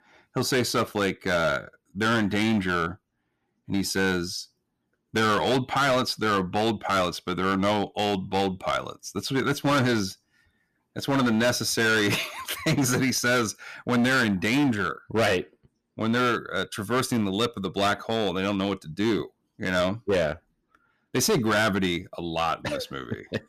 he'll say stuff like uh they're in danger and he says there are old pilots, there are bold pilots, but there are no old bold pilots. That's what he, that's one of his that's one of the necessary things that he says when they're in danger. Right. Like when they're uh, traversing the lip of the black hole, they don't know what to do, you know. Yeah. They say gravity a lot in this movie. I